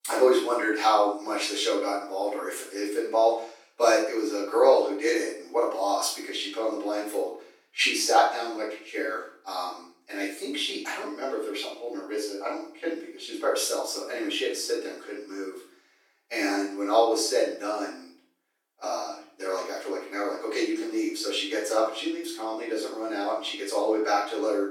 I've always wondered how much the show got involved or if if involved. But it was a girl who did it, and what a boss! Because she put on the blindfold. She sat down in electric chair. Um, and I think she. I don't remember if there was something holding her wrist. I don't. Couldn't be because she was by herself. So anyway, she had to sit there and couldn't move. And when all was said and done. Uh, they're like after like an hour, like, okay, you can leave. So she gets up and she leaves calmly, doesn't run out, and she gets all the way back to their